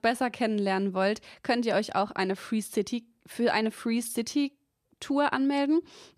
besser kennenlernen wollt, könnt ihr euch auch eine Free City, für eine Free City Tour anmelden.